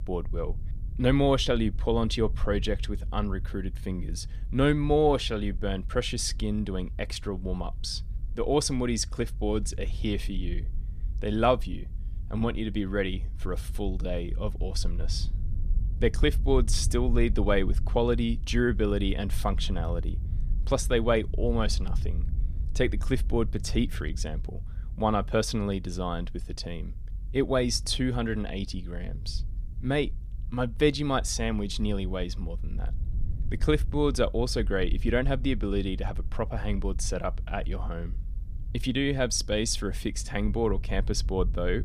will. No more shall you pull onto your project with unrecruited fingers. No more shall you burn precious skin doing extra warm-ups. The awesome Woody's cliffboards are here for you. They love you and want you to be ready for a full day of awesomeness. Their cliffboards still lead the way with quality, durability and functionality. Plus they weigh almost nothing. Take the Cliffboard Petite for example, one I personally designed with the team. It weighs 280 grams. Mate, my vegemite sandwich nearly weighs more than that the cliffboards are also great if you don't have the ability to have a proper hangboard set up at your home if you do have space for a fixed hangboard or campus board though